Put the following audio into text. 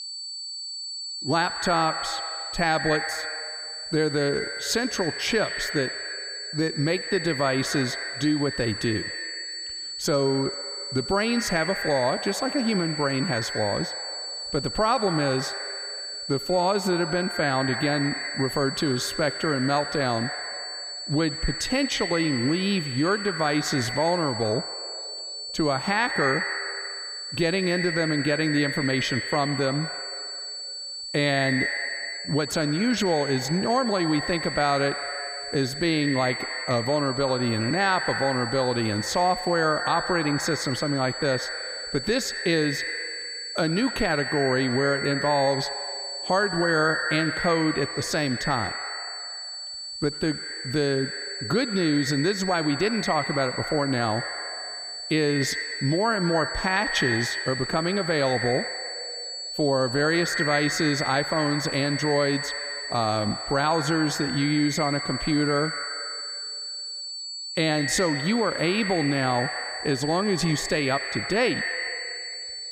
laptops, tablets. They're the central chips that that make the devices do what they do so the brains have a flaw just like a human brain has flaws but the problem is the flaws that have been found again referred to as spectre and meltdown would potentially leave your devices vulnerable to a hacker getting into them and getting the information from them and what's unusual is normally we think about it is being like a vulnerability in an app a vulnerability in software operating system something like this but this is a new category where it involves hardware and code at the same time but the, the good news and this is why we didn't talk about it before now is more and more patches are becoming available for various devices iphones androids um, browsers that you use on a computer. And so you are able now, as long as you stay up to date,